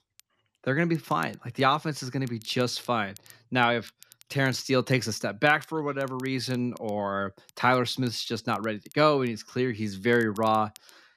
They're going to be fine. Like the offense is going to be just fine. Now, if Terrence Steele takes a step back for whatever reason, or Tyler Smith's just not ready to go, and he's clear he's very raw,